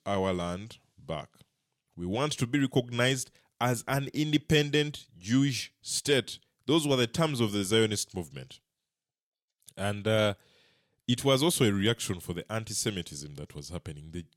our land back. We want to be recognized as an independent Jewish state. Those were the terms of the Zionist movement. And uh, it was also a reaction for the anti Semitism that was happening, the